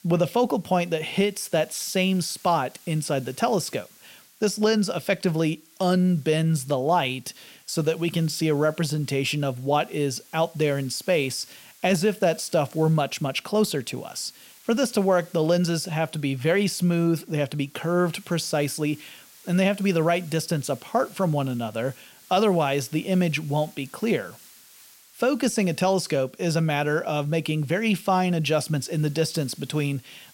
with a focal point that hits that same spot inside the telescope this lens effectively unbends the light so that we can see a representation of what is out there in space as if that stuff were much much closer to us for this to work, the lenses have to be very smooth, they have to be curved precisely, and they have to be the right distance apart from one another, otherwise, the image won't be clear. Focusing a telescope is a matter of making very fine adjustments in the distance between